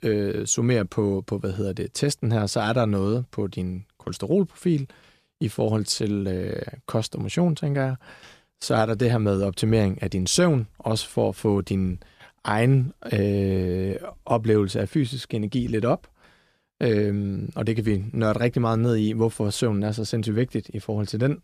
på, på, hvad hedder det, testen her, så er der noget på din kolesterolprofil, i forhold til øh, kost og motion, tænker jeg. Så er der det her med optimering af din søvn, også for at få din egen øh, oplevelse af fysisk energi lidt op. Øhm, og det kan vi nørde rigtig meget ned i, hvorfor søvnen er så sindssygt vigtigt i forhold til den.